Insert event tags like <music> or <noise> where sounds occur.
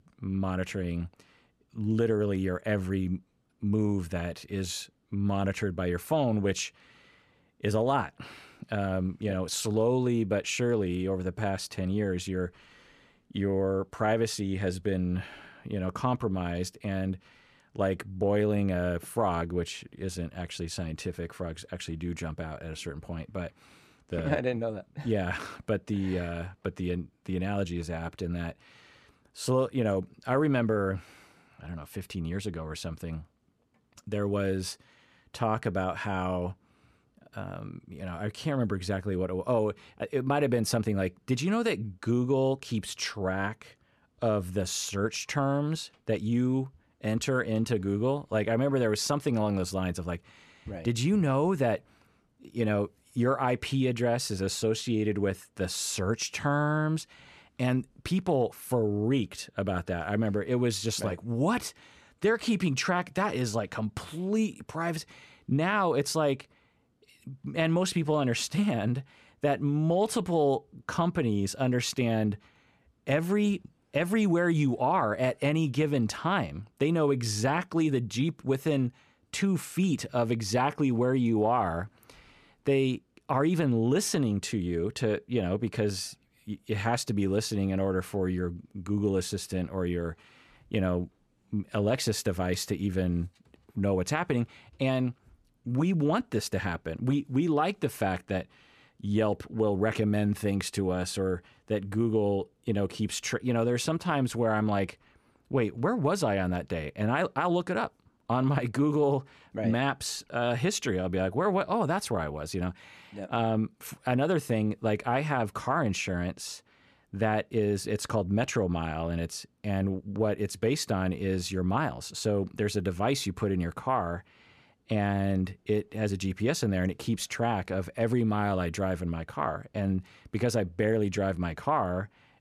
monitoring, literally your every move that is monitored by your phone, which. Is a lot, um, you know. Slowly but surely, over the past ten years, your your privacy has been, you know, compromised. And like boiling a frog, which isn't actually scientific, frogs actually do jump out at a certain point. But the, <laughs> I didn't know that. <laughs> yeah, but the uh, but the an, the analogy is apt in that. Slow, you know. I remember, I don't know, fifteen years ago or something. There was talk about how. Um, you know, I can't remember exactly what. It, oh, it might have been something like, "Did you know that Google keeps track of the search terms that you enter into Google?" Like, I remember there was something along those lines of, "Like, right. did you know that you know your IP address is associated with the search terms?" And people freaked about that. I remember it was just right. like, "What? They're keeping track? That is like complete privacy." Now it's like and most people understand that multiple companies understand every everywhere you are at any given time they know exactly the jeep within 2 feet of exactly where you are they are even listening to you to you know because it has to be listening in order for your google assistant or your you know alexa device to even know what's happening and we want this to happen. We, we like the fact that Yelp will recommend things to us, or that Google you know keeps tra- you know. There's sometimes where I'm like, wait, where was I on that day? And I will look it up on my Google right. Maps uh, history. I'll be like, where what? Oh, that's where I was. You know. Yep. Um, f- another thing, like I have car insurance that is it's called Metro Mile, and it's and what it's based on is your miles. So there's a device you put in your car. And it has a GPS in there, and it keeps track of every mile I drive in my car. And because I barely drive my car,